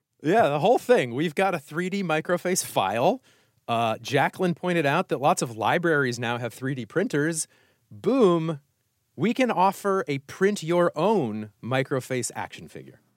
Yeah, the whole thing. We've got a 3D microface file. Uh, Jacqueline pointed out that lots of libraries now have 3D printers. Boom. We can offer a print-your-own microface action figure.